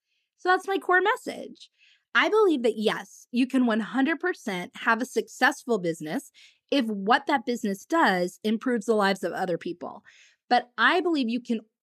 So that's my core message. I believe that yes, you can 100% have a successful business if what that business does improves the lives of other people. But I believe you can